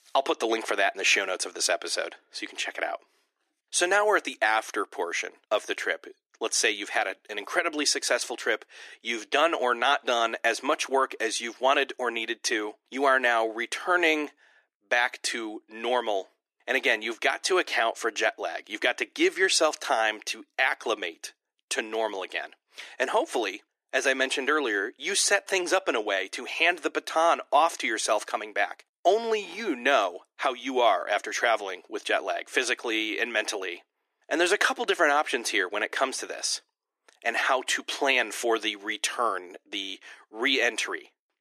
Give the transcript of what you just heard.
I'll put the link for that in the show notes of this episode so you can check it out. So now we're at the after portion of the trip. Let's say you've had a, an incredibly successful trip. You've done or not done as much work as you've wanted or needed to. You are now returning back to normal. And again, you've got to account for jet lag. You've got to give yourself time to acclimate to normal again. And hopefully, as I mentioned earlier, you set things up in a way to hand the baton off to yourself coming back. Only you know how you are after traveling with jet lag physically and mentally. And there's a couple different options here when it comes to this and how to plan for the return, the re entry.